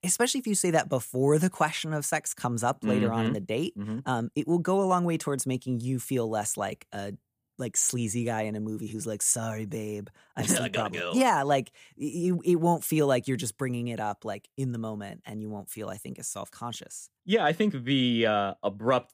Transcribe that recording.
especially if you say that before the question of sex comes up mm-hmm. later on in the date mm-hmm. um, it will go a long way towards making you feel less like a like sleazy guy in a movie who's like sorry babe i'm yeah, sorry yeah like it won't feel like you're just bringing it up like in the moment and you won't feel i think as self-conscious yeah i think the uh,